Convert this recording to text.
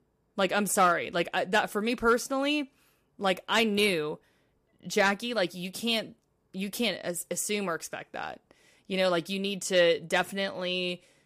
like i'm sorry like I, that for me personally like i knew jackie like you can't you can't as- assume or expect that you know like you need to definitely